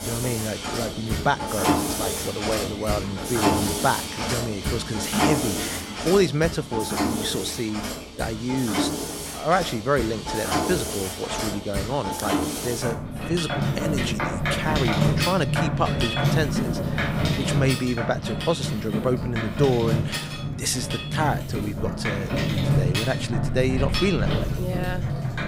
know what I mean? Like like when your back goes, it's like you've got the weight of the world and you feel it on your back. Do you know what I mean? It feels because it's heavy. All these metaphors that you sort of see that I used are actually very linked to the actual physical of what's really going on. It's like there's a physical energy that you carry when you're trying to keep up these pretenses, which may be even back to imposter syndrome of opening the door and. This is the character we've got to be today. When actually today you're not feeling that way. Yeah.